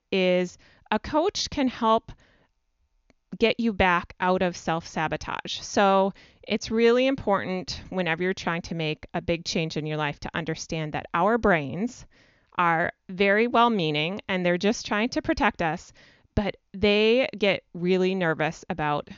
is a coach can help. Get you back out of self sabotage. So it's really important whenever you're trying to make a big change in your life to understand that our brains are very well meaning and they're just trying to protect us, but they get really nervous about